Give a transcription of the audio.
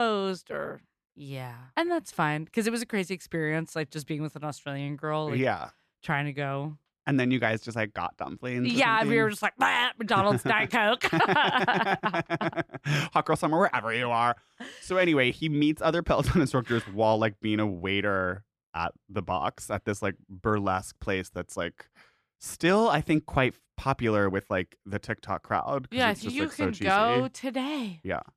or yeah and that's fine because it was a crazy experience like just being with an australian girl like, yeah trying to go and then you guys just like got dumplings. Yeah, or and we were just like McDonald's Diet Coke, Hot Girl Summer, wherever you are. So anyway, he meets other Peloton instructors while like being a waiter at the box at this like burlesque place that's like still I think quite popular with like the TikTok crowd. Yes, yeah, you like, can so go today.